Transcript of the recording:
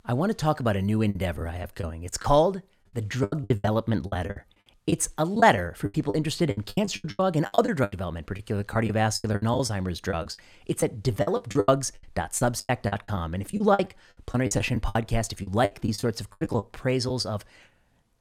I want to talk about a new endeavor I have going. It's called the Drug Development Letter it's a letter for people interested in cancer drug and other drug development, particularly cardiovascular and alzheimer's drugs. it's at developeddrugs.substack.com. and if you like plenary session podcast, if you like these sorts of critical appraisals of